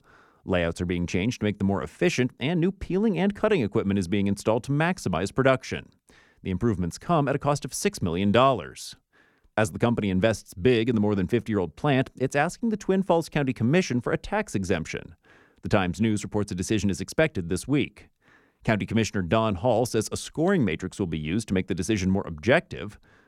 Layouts are being changed to make them more efficient, and new peeling and cutting equipment is being installed to maximize production. The improvements come at a cost of $6 million. As the company invests big in the more than 50 year old plant, it's asking the Twin Falls County Commission for a tax exemption. The Times News reports a decision is expected this week. County Commissioner Don Hall says a scoring matrix will be used to make the decision more objective